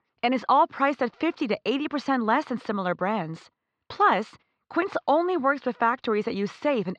And is all priced at 50 to 80% less than similar brands. Plus, Quince only works with factories that use safe and